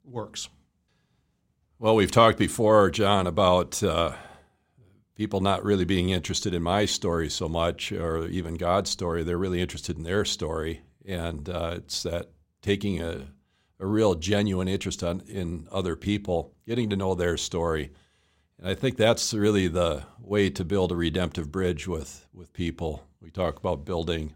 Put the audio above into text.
works? Well, we've talked before, John, about uh, people not really being interested in my story so much, or even God's story. They're really interested in their story, and uh, it's that taking a, a real, genuine interest on, in other people, getting to know their story, and I think that's really the way to build a redemptive bridge with, with people. We talk about building